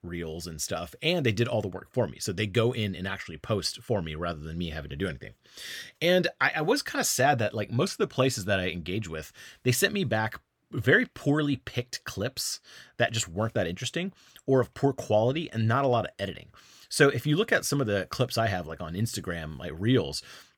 reels and stuff, and they did all the work for me. So, they go in and actually post for me rather than me having to do anything. And I, I was kind of sad that, like, most of the places that I engage with, they sent me back very poorly picked clips that just weren't that interesting or of poor quality and not a lot of editing. So, if you look at some of the clips I have, like on Instagram, like reels,